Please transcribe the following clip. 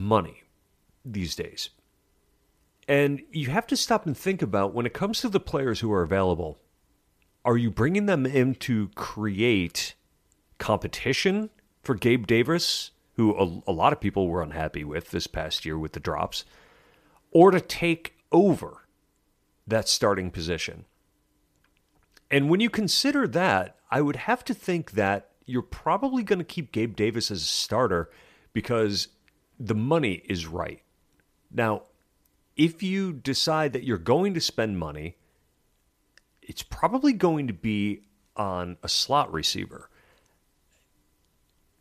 money these days. And you have to stop and think about when it comes to the players who are available, are you bringing them in to create competition for Gabe Davis, who a lot of people were unhappy with this past year with the drops, or to take over that starting position? And when you consider that, I would have to think that you're probably going to keep Gabe Davis as a starter because the money is right. Now, if you decide that you're going to spend money, it's probably going to be on a slot receiver.